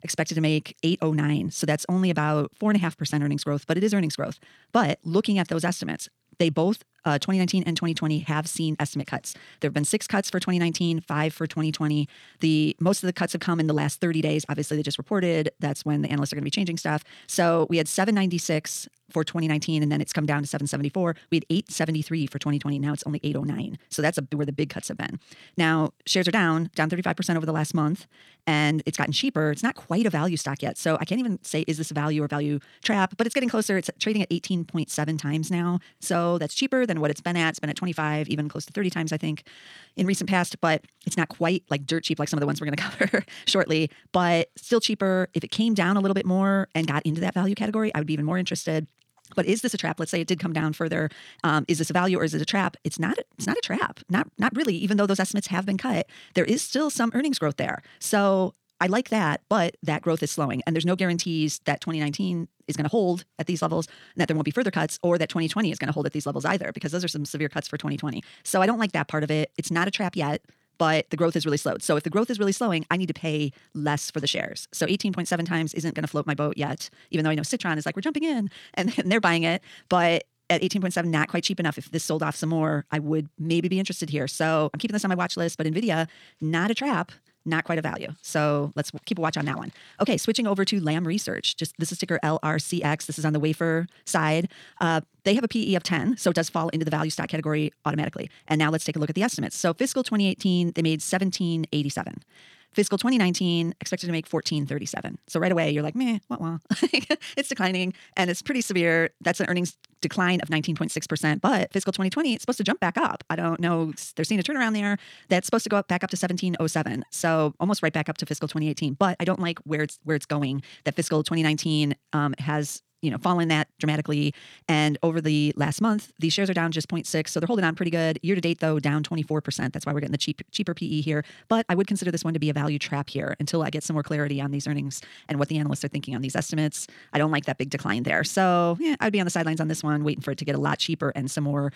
expected to make 809 so that's only about 4.5% earnings growth but it is earnings growth but looking at those estimates they both uh, 2019 and 2020 have seen estimate cuts there have been six cuts for 2019 five for 2020 the most of the cuts have come in the last 30 days. Obviously, they just reported that's when the analysts are going to be changing stuff. So we had 796 for 2019, and then it's come down to 774. We had 873 for 2020, and now it's only 809. So that's a, where the big cuts have been. Now, shares are down, down 35% over the last month and it's gotten cheaper it's not quite a value stock yet so i can't even say is this a value or value trap but it's getting closer it's trading at 18.7 times now so that's cheaper than what it's been at it's been at 25 even close to 30 times i think in recent past but it's not quite like dirt cheap like some of the ones we're going to cover shortly but still cheaper. If it came down a little bit more and got into that value category, I would be even more interested. But is this a trap? Let's say it did come down further. Um, is this a value or is it a trap? It's not a, it's not a trap. Not, not really, even though those estimates have been cut, there is still some earnings growth there. So I like that, but that growth is slowing and there's no guarantees that 2019 is going to hold at these levels and that there won't be further cuts or that 2020 is going to hold at these levels either because those are some severe cuts for 2020 so i don't like that part of it it's not a trap yet but the growth is really slowed so if the growth is really slowing i need to pay less for the shares so 18.7 times isn't going to float my boat yet even though i know citron is like we're jumping in and, and they're buying it but at eighteen point seven, not quite cheap enough. If this sold off some more, I would maybe be interested here. So I'm keeping this on my watch list. But Nvidia, not a trap, not quite a value. So let's keep a watch on that one. Okay, switching over to Lam Research. Just this is ticker LRCX. This is on the wafer side. Uh, they have a PE of 10, so it does fall into the value stock category automatically. And now let's take a look at the estimates. So fiscal 2018, they made 1787. Fiscal 2019 expected to make 1437. So right away you're like, meh, wah wah. it's declining and it's pretty severe. That's an earnings. Decline of nineteen point six percent, but fiscal twenty twenty is supposed to jump back up. I don't know; they're seeing a turnaround there. That's supposed to go up back up to seventeen oh seven, so almost right back up to fiscal twenty eighteen. But I don't like where it's where it's going. That fiscal twenty nineteen um, has you know fallen that dramatically and over the last month these shares are down just 0.6 so they're holding on pretty good year to date though down 24%. That's why we're getting the cheap cheaper PE here, but I would consider this one to be a value trap here until I get some more clarity on these earnings and what the analysts are thinking on these estimates. I don't like that big decline there. So, yeah, I'd be on the sidelines on this one waiting for it to get a lot cheaper and some more